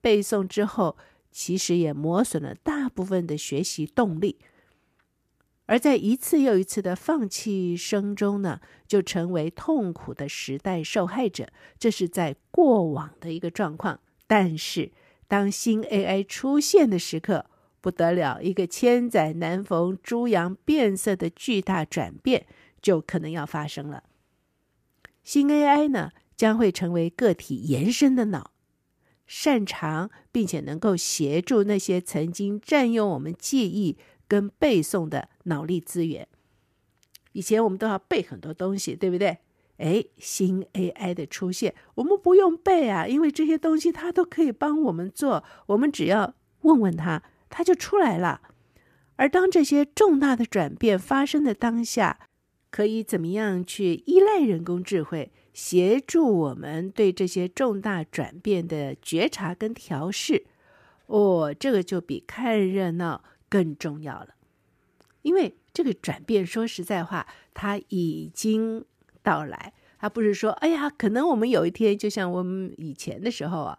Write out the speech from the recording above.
背诵之后，其实也磨损了大部分的学习动力。而在一次又一次的放弃声中呢，就成为痛苦的时代受害者。这是在过往的一个状况。但是，当新 AI 出现的时刻，不得了一个千载难逢、猪羊变色的巨大转变就可能要发生了。新 AI 呢将会成为个体延伸的脑，擅长并且能够协助那些曾经占用我们记忆跟背诵的脑力资源。以前我们都要背很多东西，对不对？哎，新 AI 的出现，我们不用背啊，因为这些东西它都可以帮我们做，我们只要问问他。它就出来了。而当这些重大的转变发生的当下，可以怎么样去依赖人工智慧协助我们对这些重大转变的觉察跟调试？哦，这个就比看热闹更重要了。因为这个转变，说实在话，它已经到来。他不是说，哎呀，可能我们有一天，就像我们以前的时候啊